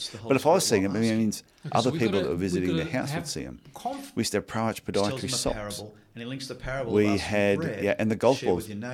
but if i was seeing it I mean, it means other people that were visiting their house would see them. We used to have pro arch podiatry socks. We had, yeah, and the golf balls,